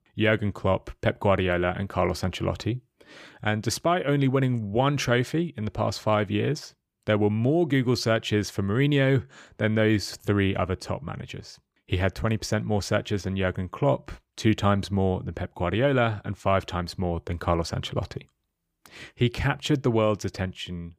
Jurgen Klopp, Pep Guardiola and Carlo Ancelotti. And despite only winning one trophy in the past 5 years, there were more Google searches for Mourinho than those three other top managers. He had 20% more searches than Jurgen Klopp, two times more than Pep Guardiola, and five times more than Carlos Ancelotti. He captured the world's attention